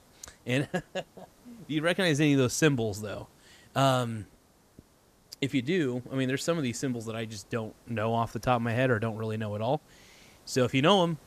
And do you recognize any of those symbols though? Um if you do, I mean there's some of these symbols that I just don't know off the top of my head or don't really know at all. So if you know them.